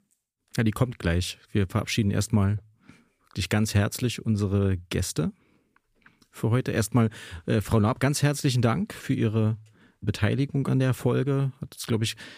Ja, die kommt gleich. Wir verabschieden erstmal dich ganz herzlich unsere Gäste. Für heute erstmal äh, Frau Laab, ganz herzlichen Dank für Ihre Beteiligung an der Folge. Hat, glaube ich,